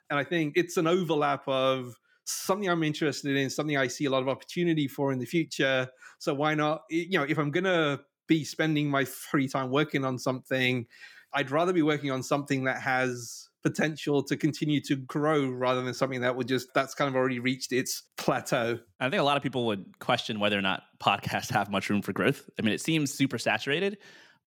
and i think it's an overlap of something i'm interested in something i see a lot of opportunity for in the future so why not you know if i'm gonna be spending my free time working on something i'd rather be working on something that has Potential to continue to grow rather than something that would just, that's kind of already reached its plateau. I think a lot of people would question whether or not podcasts have much room for growth. I mean, it seems super saturated,